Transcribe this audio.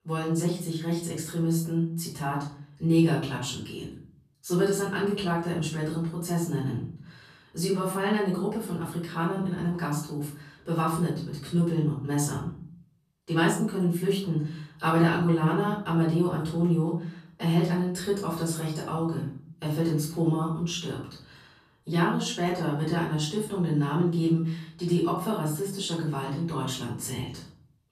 wollen 60 Rechtsextremisten, Zitat, Neger klatschen gehen. So wird es ein Angeklagter im späteren Prozess nennen. Sie überfallen eine Gruppe von Afrikanern in einem Gasthof, bewaffnet mit Knüppeln und Messern. Die meisten können flüchten, aber der Angolaner Amadeo Antonio erhält einen Tritt auf das rechte Auge. Er fällt ins Koma und stirbt. Jahre später wird er einer Stiftung den Namen geben, die die Opfer rassistischer Gewalt in Deutschland zählt.